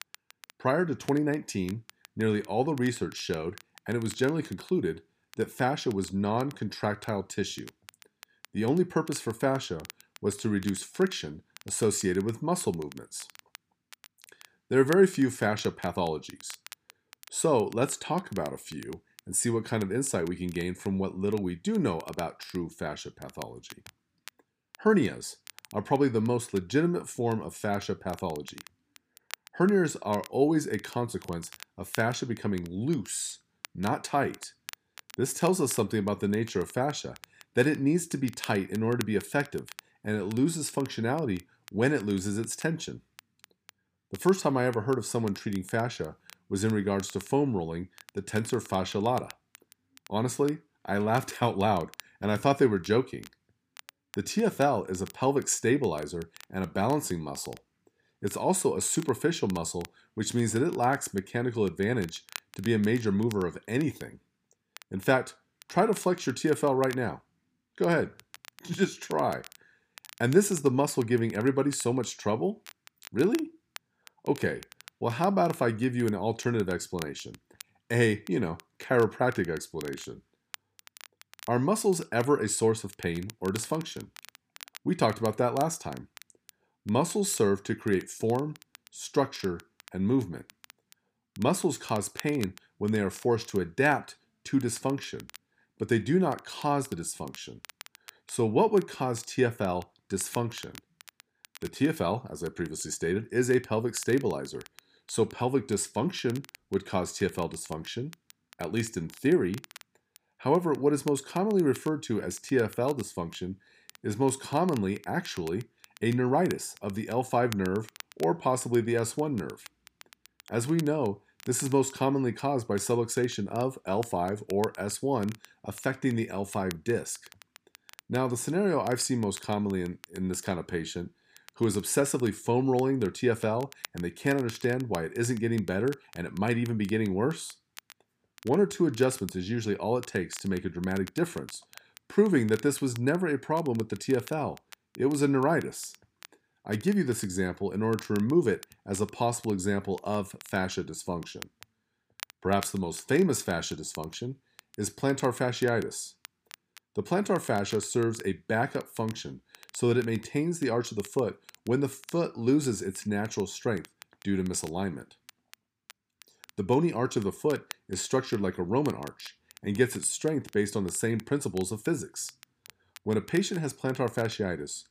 Prior to 2019, nearly all the research showed, and it was generally concluded, that fascia was non contractile tissue. The only purpose for fascia was to reduce friction associated with muscle movements. There are very few fascia pathologies. So let's talk about a few and see what kind of insight we can gain from what little we do know about true fascia pathology. Hernias are probably the most legitimate form of fascia pathology. Hernias are always a consequence of fascia becoming loose, not tight. This tells us something about the nature of fascia that it needs to be tight in order to be effective, and it loses functionality when it loses its tension. The first time I ever heard of someone treating fascia was in regards to foam rolling, the tensor fascia lata. Honestly, I laughed out loud, and I thought they were joking. The TFL is a pelvic stabilizer and a balancing muscle. It's also a superficial muscle, which means that it lacks mechanical advantage to be a major mover of anything. In fact, try to flex your TFL right now. Go ahead, just try. And this is the muscle giving everybody so much trouble? Really? Okay, well, how about if I give you an alternative explanation? A, you know, chiropractic explanation. Are muscles ever a source of pain or dysfunction? We talked about that last time. Muscles serve to create form, structure, and movement. Muscles cause pain when they are forced to adapt to dysfunction, but they do not cause the dysfunction. So, what would cause TFL dysfunction? The TFL, as I previously stated, is a pelvic stabilizer, so pelvic dysfunction would cause TFL dysfunction, at least in theory. However, what is most commonly referred to as TFL dysfunction is most commonly, actually, a neuritis of the L5 nerve or possibly the S1 nerve. As we know, this is most commonly caused by subluxation of L5 or S1 affecting the L5 disc. Now, the scenario I've seen most commonly in, in this kind of patient who is obsessively foam rolling their TFL and they can't understand why it isn't getting better and it might even be getting worse. One or two adjustments is usually all it takes to make a dramatic difference, proving that this was never a problem with the TFL, it was a neuritis. I give you this example in order to remove it as a possible example of fascia dysfunction. Perhaps the most famous fascia dysfunction is plantar fasciitis. The plantar fascia serves a backup function so that it maintains the arch of the foot when the foot loses its natural strength due to misalignment. The bony arch of the foot is structured like a Roman arch and gets its strength based on the same principles of physics. When a patient has plantar fasciitis,